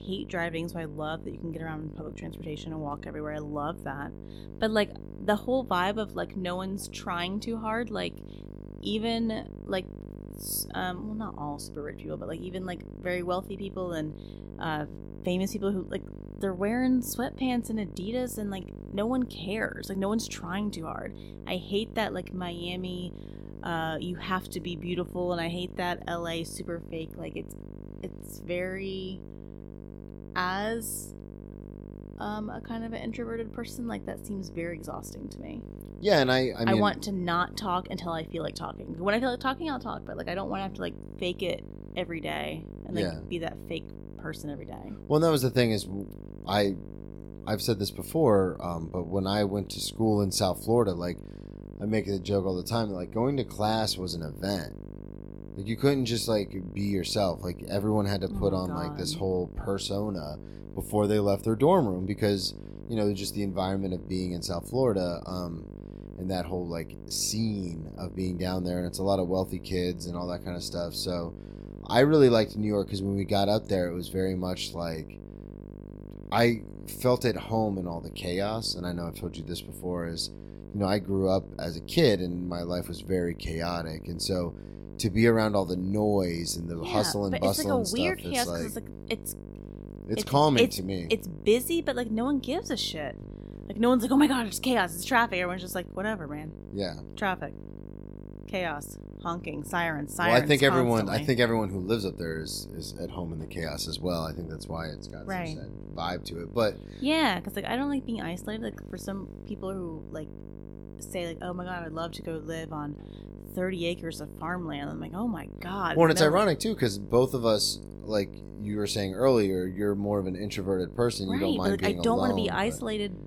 hate driving, so I love that you can get around in public transportation and walk everywhere. I love that, but like the whole vibe of like no one's trying too hard, like. Even like, um, well, not all super rich people, but like even like very wealthy people and uh famous people who like they're wearing sweatpants and Adidas and like no one cares, like no one's trying too hard. I hate that like Miami, uh, you have to be beautiful, and I hate that LA super fake. Like it's, it's very, as, um, a kind of an introverted person, like that seems very exhausting to me. Yeah, and I, I, mean, I want to not talk until I feel like talking. When I feel like talking, I'll talk. But like, I don't want to have to like fake it every day and like yeah. be that fake person every day. Well, and that was the thing is, I I've said this before, um, but when I went to school in South Florida, like I make the joke all the time. Like going to class was an event. Like you couldn't just like be yourself. Like everyone had to put oh on God. like this whole persona before they left their dorm room because you know just the environment of being in South Florida. Um, and that whole like scene of being down there and it's a lot of wealthy kids and all that kind of stuff. So, I really liked New York because when we got up there, it was very much like, I felt at home in all the chaos and I know I've told you this before is, you know, I grew up as a kid and my life was very chaotic. And so, to be around all the noise and the yeah, hustle and bustle like and stuff weird it's, chaos like, it's like, it's, it's calming it's, to me. It's busy, but like no one gives a shit. Like no one's like, oh my god, it's chaos, it's traffic. Everyone's just like, whatever, man. Yeah, traffic, chaos, honking, sirens, sirens. Well, I think Constantly. everyone, I think everyone who lives up there is is at home in the chaos as well. I think that's why it's got right. such a vibe to it. But yeah, because like I don't like being isolated. Like for some people who like say like, oh my god, I would love to go live on thirty acres of farmland. I'm like, oh my god. Well, it's ironic like, too because both of us, like you were saying earlier, you're more of an introverted person. You right. don't mind but like, being I don't want to be but. isolated.